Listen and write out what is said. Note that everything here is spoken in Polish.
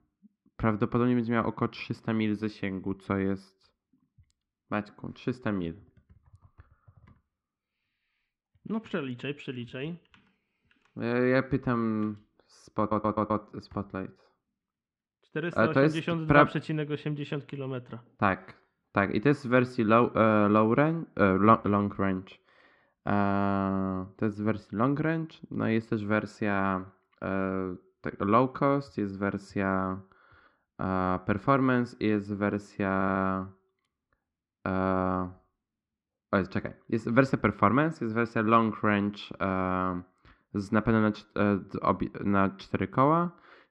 prawdopodobnie będzie miał około 300 mil zasięgu, co jest fajnie 300 mil. No, przeliczaj, przeliczaj. Ja, ja pytam Spotlight. Spot 482,80 pra- km Tak, tak, i to jest w wersji low, uh, low range. Uh, long range. Uh, to jest w wersji long range. No i jest też wersja uh, low cost, jest wersja uh, performance, jest wersja oj, czekaj, jest wersja performance, jest wersja long range. Uh, z napędem na, cz- na cztery koła.